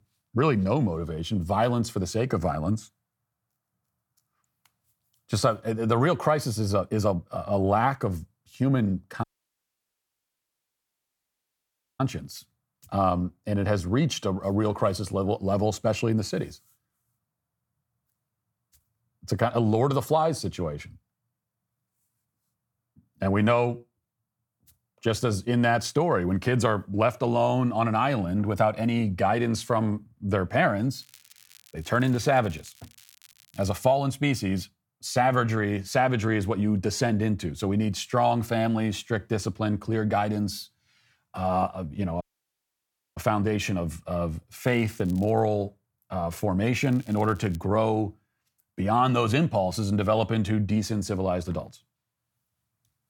really no motivation, violence for the sake of violence. Just uh, the real crisis is a, is a, a lack of human conscience. Um, and it has reached a, a real crisis level, level especially in the cities. It's a kind of a Lord of the Flies situation. And we know, just as in that story, when kids are left alone on an island without any guidance from their parents, they turn into savages. As a fallen species, savagery, savagery is what you descend into. So we need strong families, strict discipline, clear guidance. Uh, you know a foundation of, of faith and moral uh, formation in order to grow beyond those impulses and develop into decent civilized adults